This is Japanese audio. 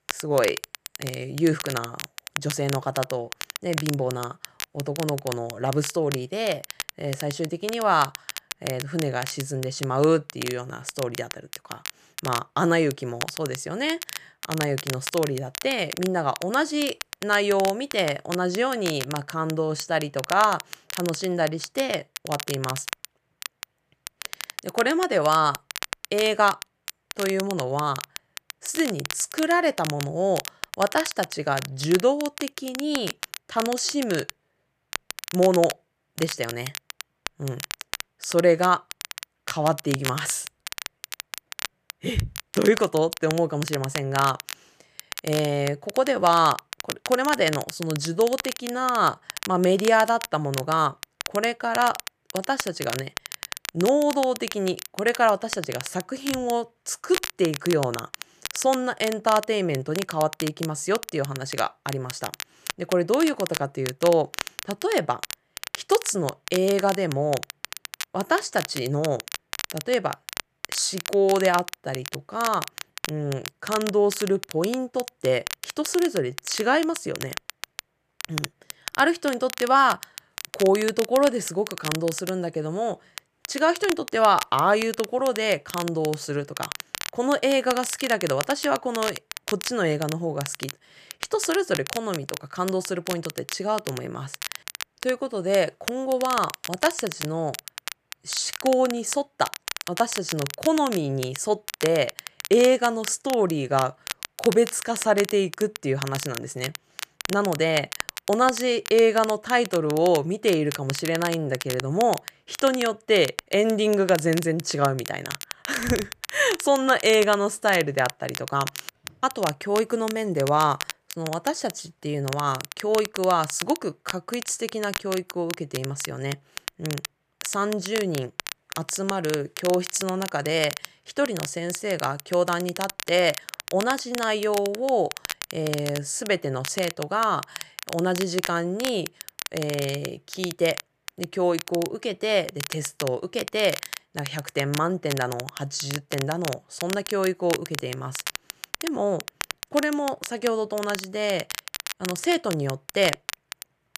すごい、えー、裕福な女性の方と、ね、貧乏な男の子のラブストーリーで、えー、最終的には、えー、船が沈んでしまうっていうようなストーリーでったりとか。まあ、アナ雪もそうですよね。アナ雪のストーリーだってみんなが同じ内容を見て同じように、まあ、感動したりとか楽しんだりして終わっています。でこれまでは映画というものはすでに作られたものを私たちが受動的に楽しむものでしたよね。うん。それが変わっていきます。どういうことって思うかもしれませんが、えー、ここではこれ,これまでのその受動的な、まあ、メディアだったものがこれから私たちがね能動的にこれから私たちが作品を作っていくようなそんなエンターテインメントに変わっていきますよっていう話がありました。でこれどういうことかというと例えば一つの映画でも私たちの例えば思考であったりとか、うん、感動すするポイントって人それぞれぞ違いますよ、ね、うん、ある人にとってはこういうところですごく感動するんだけども違う人にとってはああいうところで感動するとかこの映画が好きだけど私はこ,のこっちの映画の方が好き人それぞれ好みとか感動するポイントって違うと思います。ということで今後は私たちの思考に沿った。私たちの好みに沿って映画のストーリーが個別化されていくっていう話なんですね。なので同じ映画のタイトルを見ているかもしれないんだけれども人によってエンディングが全然違うみたいな そんな映画のスタイルであったりとかあとは教育の面ではその私たちっていうのは教育はすごく画一的な教育を受けていますよね。うん30人集まる教室の中で、一人の先生が教壇に立って、同じ内容をすべ、えー、ての生徒が同じ時間に、えー、聞いてで、教育を受けてで、テストを受けて、百点満点だの、八十点だの、そんな教育を受けています。でも、これも先ほどと同じで、あの生徒によって